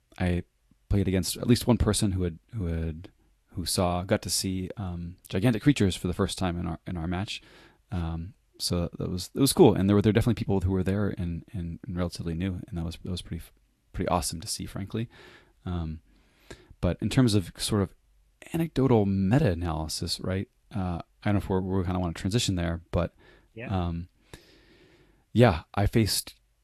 I played against at least one person who had who had who saw got to see um, gigantic creatures for the first time in our in our match. Um, so that was that was cool, and there were there were definitely people who were there and and relatively new, and that was that was pretty pretty awesome to see, frankly. Um, but in terms of sort of anecdotal meta analysis, right? Uh, I don't know if we kind of want to transition there, but yeah um yeah i faced